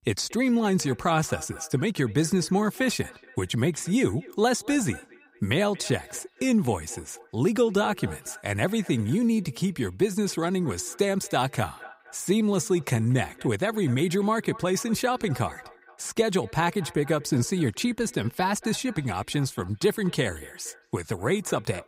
It streamlines your processes to make your business more efficient, which makes you less busy. Mail checks, invoices, legal documents, and everything you need to keep your business running with Stamps.com seamlessly connect with every major marketplace and shopping cart. Schedule package pickups and see your cheapest and fastest shipping options from different carriers. With rates up to